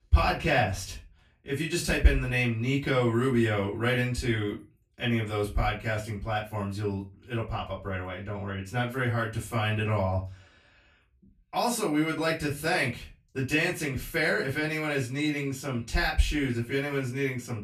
podcast if you just type in the name Nico Rubio right into any of those podcasting platforms, you'll it'll pop up right away. Don't worry, it's not very hard to find at all. Also, we would like to thank the Dancing Fair. If anyone is needing some tap shoes, if anyone's needing some